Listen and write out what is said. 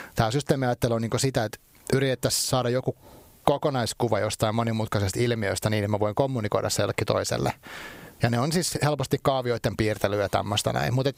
tämä systeemi ajattelu on niin sitä, että yritettäisiin saada joku kokonaiskuva jostain monimutkaisesta ilmiöstä niin, että mä voin kommunikoida se toiselle. Ja ne on siis helposti kaavioiden piirtelyä ja tämmöistä näin. Mutta